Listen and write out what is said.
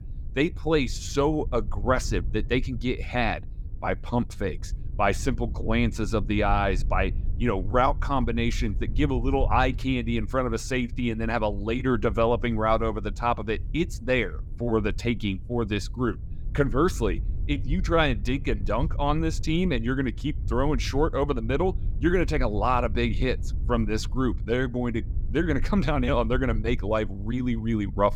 They play so aggressive that they can get had by pump fakes, by simple glances of the eyes, by you know, route combinations that give a little eye candy in front of a safety, and then have a later developing route over the top of it. It's there for the taking for this group. Conversely, if you try and dink and dunk on this team, and you're going to keep throwing short over the middle, you're going to take a lot of big hits from this group. They're going to they're going to come downhill, and they're going to make life really, really rough